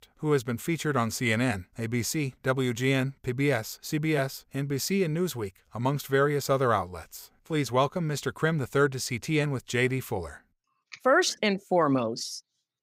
who has been featured on CNN, ABC, WGN, PBS, CBS, NBC, and Newsweek, amongst various other outlets. Please welcome Mr. Crim III to CTN with J.D. Fuller. First and foremost,